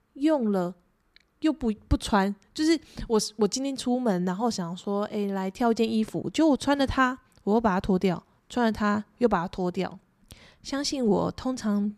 用了又不不穿？就是我我今天出门，然后想说，哎、欸，来挑一件衣服，就我穿了它，我把它脱掉，穿了它又把它脱掉。相信我，通常